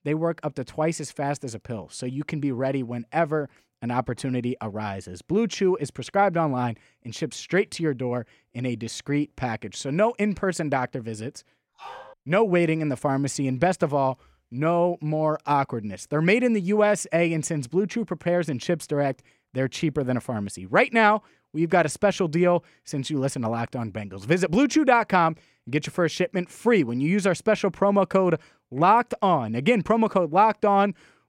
they work up to twice as fast as a pill, so you can be ready whenever an opportunity arises. Blue Chew is prescribed online and shipped straight to your door in a discreet package. So, no in person doctor visits, no waiting in the pharmacy, and best of all, no more awkwardness. They're made in the USA, and since Blue Chew prepares and ships direct, they're cheaper than a pharmacy. Right now, we've got a special deal since you listen to Locked On Bengals. Visit bluechew.com and get your first shipment free when you use our special promo code. Locked on. Again, promo code locked on